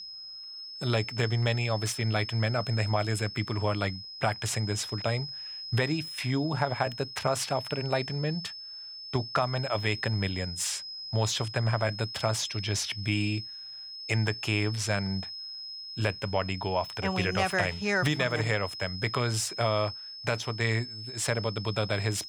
Like, there have been many, obviously, enlightened men up in the Himalayas, there are people who are like practicing this full time. Very few have had the thrust after enlightenment to come and awaken millions. Most of them have had the thrust to just be in the caves and let the body go after and a period we never of time. Hear we never them. hear of them because uh, that's what they said about the Buddha that his